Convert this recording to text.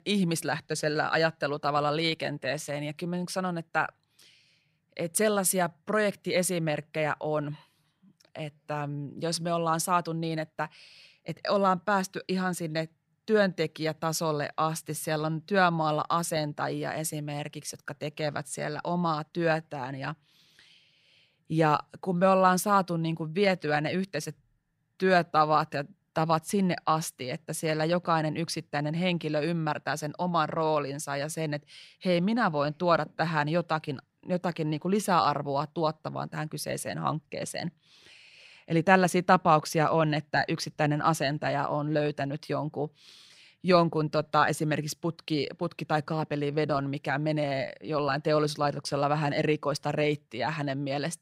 ihmislähtöisellä ajattelutavalla liikenteeseen ja kyllä mä sanon, että, että sellaisia projektiesimerkkejä on, että jos me ollaan saatu niin, että, että ollaan päästy ihan sinne työntekijätasolle asti, siellä on työmaalla asentajia esimerkiksi, jotka tekevät siellä omaa työtään ja ja kun me ollaan saatu niin kuin vietyä ne yhteiset työtavat ja tavat sinne asti, että siellä jokainen yksittäinen henkilö ymmärtää sen oman roolinsa ja sen, että hei minä voin tuoda tähän jotakin, jotakin niin kuin lisäarvoa tuottavaan tähän kyseiseen hankkeeseen. Eli tällaisia tapauksia on, että yksittäinen asentaja on löytänyt jonkun jonkun tota, esimerkiksi putki-, putki tai vedon mikä menee jollain teollisuuslaitoksella vähän erikoista reittiä hänen